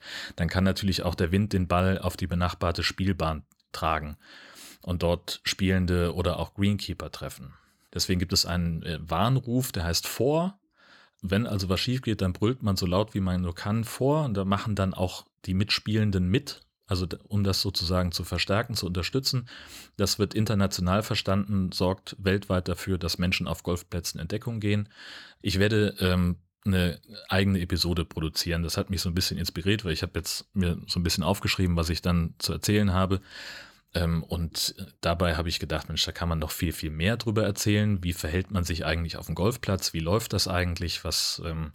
Dann kann natürlich auch der Wind den Ball auf die benachbarte Spielbahn tragen und dort Spielende oder auch Greenkeeper treffen. Deswegen gibt es einen Warnruf, der heißt vor. Wenn also was schief geht, dann brüllt man so laut wie man nur kann vor und da machen dann auch die Mitspielenden mit, also um das sozusagen zu verstärken, zu unterstützen. Das wird international verstanden, sorgt weltweit dafür, dass Menschen auf Golfplätzen Entdeckung gehen. Ich werde... Ähm, eine eigene Episode produzieren. Das hat mich so ein bisschen inspiriert, weil ich habe jetzt mir so ein bisschen aufgeschrieben, was ich dann zu erzählen habe. Und dabei habe ich gedacht, Mensch, da kann man noch viel, viel mehr drüber erzählen. Wie verhält man sich eigentlich auf dem Golfplatz? Wie läuft das eigentlich? Was